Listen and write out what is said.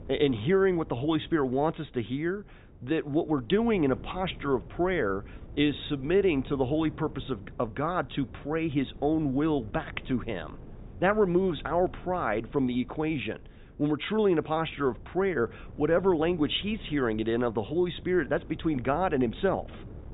and hearing what the Holy Spirit wants us to hear that what we're doing in a posture of prayer is submitting to the holy purpose of, of God to pray His own will back to him. That removes our pride from the equation. When we're truly in a posture of prayer, whatever language he's hearing it in of the Holy Spirit, that's between God and himself